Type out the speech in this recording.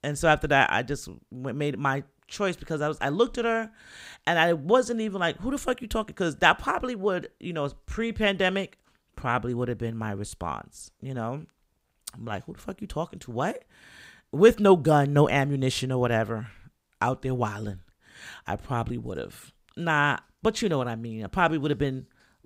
and so after that I just went, made it my choice because I was I looked at her, and I wasn't even like, who the fuck you talking? Because that probably would you know pre pandemic, probably would have been my response. You know, I'm like, who the fuck you talking to? What? With no gun, no ammunition or whatever, out there wilding, I probably would have nah. But you know what I mean. I probably would have been.